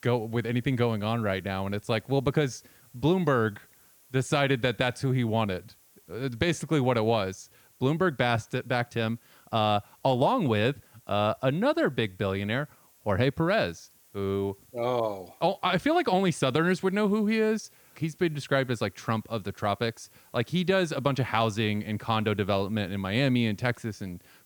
Go with anything going on right now, and it's like, well, because Bloomberg decided that that's who he wanted. It's basically what it was. Bloomberg backed, it, backed him, uh, along with uh, another big billionaire, Jorge Perez. Who? Oh. oh, I feel like only Southerners would know who he is. He's been described as like Trump of the tropics. Like he does a bunch of housing and condo development in Miami and Texas and